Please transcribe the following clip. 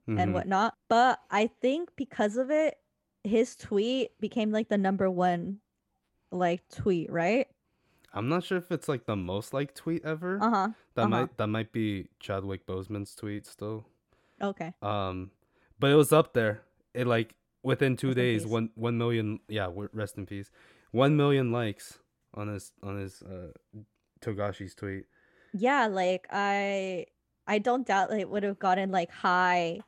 mm-hmm. whatnot. But I think because of it, his tweet became like the number one like tweet. Right. I'm not sure if it's like the most like tweet ever. Uh huh. Uh-huh. That might that might be Chadwick Boseman's tweet still. Okay. Um, but it was up there. It like within two rest days, one one million. Yeah, rest in peace. One million likes on his on his uh, Togashi's tweet. Yeah, like I I don't doubt it would have gotten like high